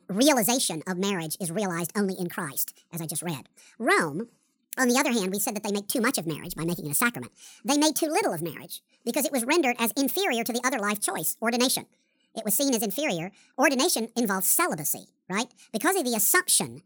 Realization of marriage is realized only in Christ, as I just read. Rome, on the other hand, we said that they make too much of marriage by making it a sacrament. They made too little of marriage because it was rendered as inferior to the other life choice, ordination. It was seen as inferior. Ordination involves celibacy, right? Because of the assumption